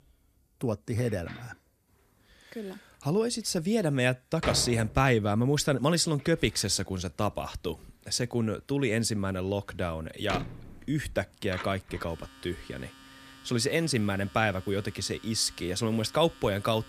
tuotti hedelmää. Kyllä. Haluaisitko viedä meidät takaisin siihen päivään? Mä muistan, mä olin silloin Köpiksessä, kun se tapahtui se kun tuli ensimmäinen lockdown ja yhtäkkiä kaikki kaupat tyhjäni. Se oli se ensimmäinen päivä, kun jotenkin se iski. Ja se oli mun mielestä kauppojen